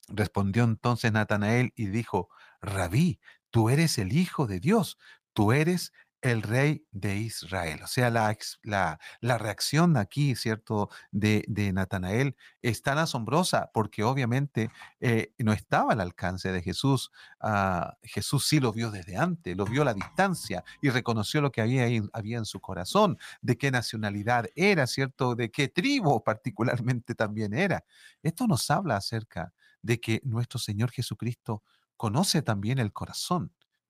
Respondió entonces Natanael y dijo, "Rabí, tú eres el hijo de Dios, tú eres el rey de Israel. O sea, la, la, la reacción aquí, ¿cierto? De, de Natanael es tan asombrosa porque obviamente eh, no estaba al alcance de Jesús. Ah, Jesús sí lo vio desde antes, lo vio a la distancia y reconoció lo que había, ahí, había en su corazón, de qué nacionalidad era, ¿cierto? De qué tribu particularmente también era. Esto nos habla acerca de que nuestro Señor Jesucristo conoce también el corazón,